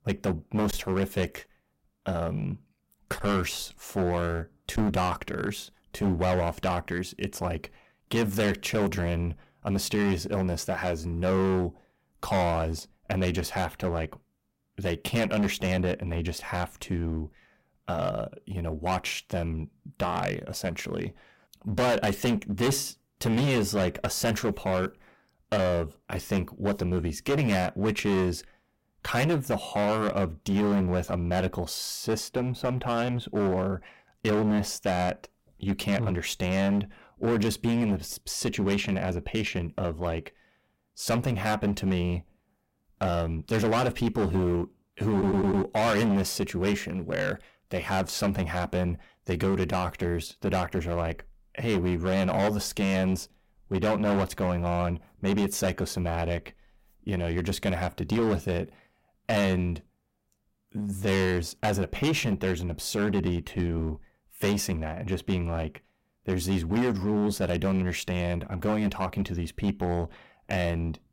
like the most horrific um curse for two doctors, two well-off doctors, it's like give their children a mysterious illness that has no cause and they just have to like they can't understand it and they just have to uh you know watch them die essentially. But I think this to me is like a central part. Of I think what the movie's getting at, which is kind of the horror of dealing with a medical system sometimes, or illness that you can't mm-hmm. understand, or just being in the situation as a patient of like something happened to me. Um, there's a lot of people who who are in this situation where they have something happen, they go to doctors, the doctors are like, "Hey, we ran all the scans." we don't know what's going on maybe it's psychosomatic you know you're just going to have to deal with it and there's as a patient there's an absurdity to facing that and just being like there's these weird rules that i don't understand i'm going and talking to these people and